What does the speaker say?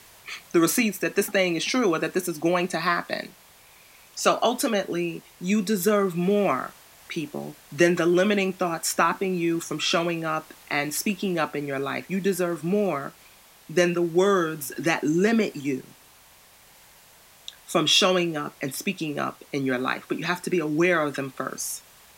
the receipts that this thing is true or that this is going to happen? So ultimately, you deserve more people than the limiting thoughts stopping you from showing up and speaking up in your life. You deserve more than the words that limit you from showing up and speaking up in your life. But you have to be aware of them first.